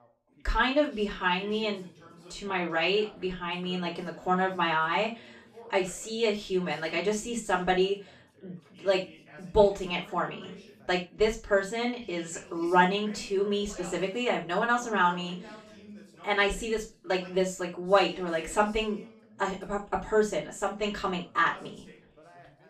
kind of behind me and to my right, behind me and like in the corner of my eye, I see a human. Like I just see somebody like bolting it for me like this person is running to me specifically i have no one else around me and i see this like this like white or like something a, a, a person something coming at me